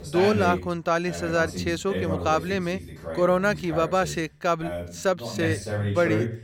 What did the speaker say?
دو لاکھ انتالیس ہزار چھ سو کے مقابلے میں کورونا کی وبا سے قبل سب سے بڑی